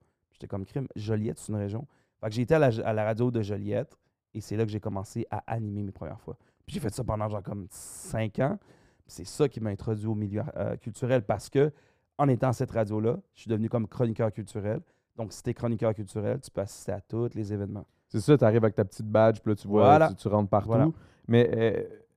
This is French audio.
j'étais comme, crime. Joliette, c'est une région. Fait que j'ai été à la, à la radio de Joliette et c'est là que j'ai commencé à animer mes premières fois. Puis j'ai fait ça pendant genre comme 5 ans c'est ça qui m'a introduit au milieu euh, culturel parce que en étant à cette radio là, je suis devenu comme chroniqueur culturel. Donc si tu chroniqueur culturel, tu peux assister à tous les événements. C'est ça, tu arrives avec ta petite badge, puis tu vois voilà. tu, tu rentres partout. Voilà. Mais